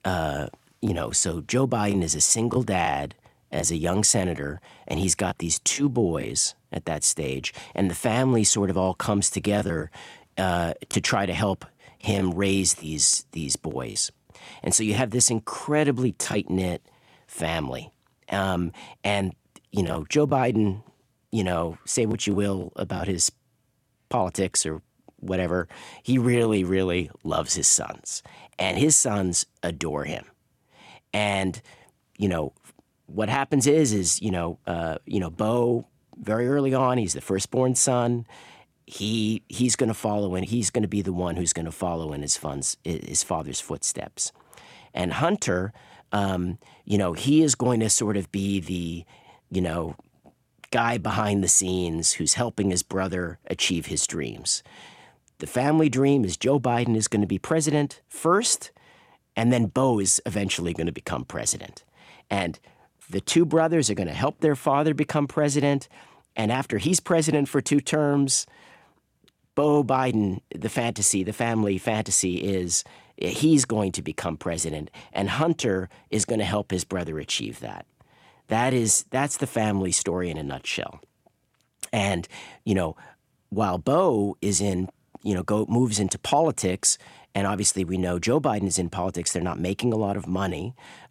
uh, you know, so Joe Biden is a single dad as a young senator, and he's got these two boys at that stage, and the family sort of all comes together uh, to try to help him raise these these boys, and so you have this incredibly tight knit family, um, and. You know Joe Biden. You know, say what you will about his politics or whatever. He really, really loves his sons, and his sons adore him. And you know, what happens is, is you know, uh, you know, Bo. Very early on, he's the firstborn son. He he's going to follow in. He's going to be the one who's going to follow in his son's his father's footsteps. And Hunter, um, you know, he is going to sort of be the you know, guy behind the scenes who's helping his brother achieve his dreams. The family dream is Joe Biden is going to be president first, and then Bo is eventually going to become president. And the two brothers are going to help their father become president. And after he's president for two terms, Bo Biden, the fantasy, the family fantasy is he's going to become president, and Hunter is going to help his brother achieve that. That is that's the family story in a nutshell, and you know while Bo is in you know go moves into politics, and obviously we know Joe Biden is in politics. They're not making a lot of money.